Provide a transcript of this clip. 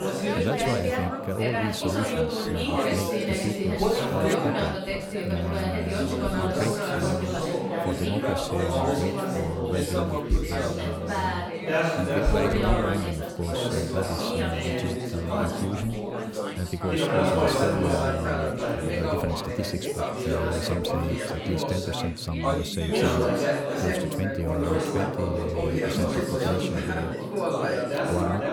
And that's why I think all these solutions uh, which make uh, people's lives better uh, are great for for democracy. Are great for well being of people and. Uh, and we, there is another angle, of course, and that is uh, the digital inclusion. Uh, because also in estonia, there are very I mean, different statistics, but uh, some say it's at least 10%, some others say it's even close to 20 or around 20% uh, percent of population who, who are